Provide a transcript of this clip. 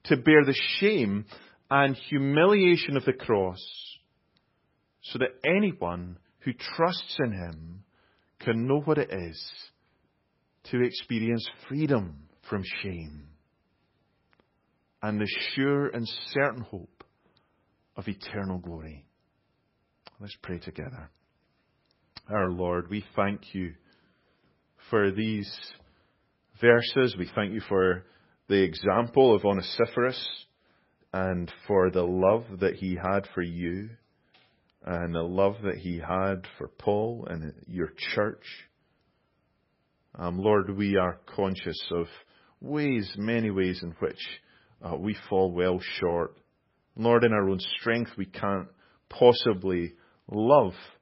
to bear the shame and humiliation of the cross? So that anyone who trusts in him can know what it is to experience freedom from shame and the sure and certain hope of eternal glory. Let's pray together. Our Lord, we thank you for these verses, we thank you for the example of Onesiphorus and for the love that he had for you. And the love that he had for Paul and your church. Um, Lord, we are conscious of ways, many ways, in which uh, we fall well short. Lord, in our own strength, we can't possibly love